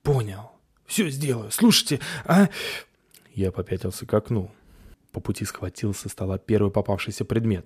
понял. Все сделаю. Слушайте. А... Я попятился к окну. По пути схватился стола первый попавшийся